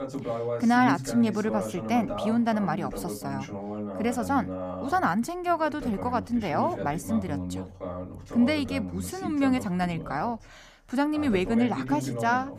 그날 아침 예보를 봤을 땐비 온다는 말이 없었어요. 그래서 전, 우산 안 챙겨가도 될것 같은데요? 말씀드렸죠. 근데 이게 무슨 운명의 장난일까요? 부장님이 외근을 나가시자